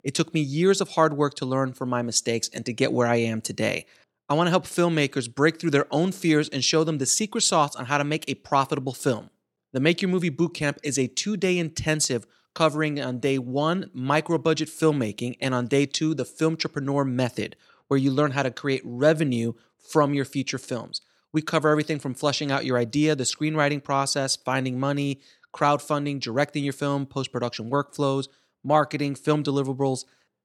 It took me years of hard work to learn from my mistakes and to get where I am today. I want to help filmmakers break through their own fears and show them the secret sauce on how to make a profitable film. The Make Your Movie Boot Camp is a two-day intensive covering, on day one, micro-budget filmmaking, and on day two, the filmtrepreneur method, where you learn how to create revenue from your feature films. We cover everything from flushing out your idea, the screenwriting process, finding money, crowdfunding, directing your film, post production workflows, marketing, film deliverables,